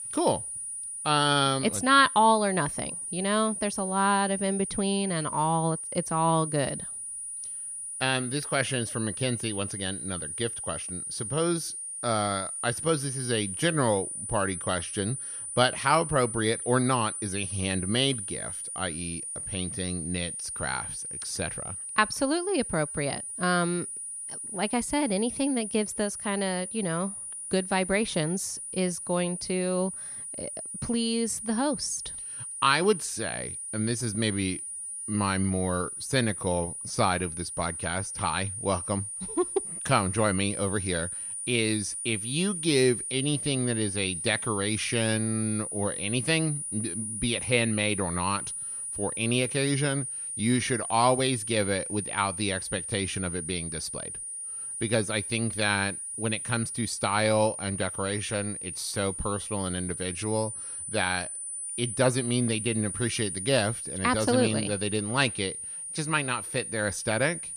cool um it's like- not all or nothing you know there's a lot of in between and all it's it's all good um this question is from mckinsey once again another gift question suppose uh i suppose this is a general party question but how appropriate or not is a handmade gift i.e a painting knits crafts etc absolutely appropriate um like i said anything that gives those kind of you know good vibrations is going to please the host i would say and this is maybe my more cynical side of this podcast hi welcome come join me over here is if you give anything that is a decoration or anything be it handmade or not for any occasion you should always give it without the expectation of it being displayed because i think that when it comes to style and decoration it's so personal and individual that it doesn't mean they didn't appreciate the gift and it Absolutely. doesn't mean that they didn't like it it just might not fit their aesthetic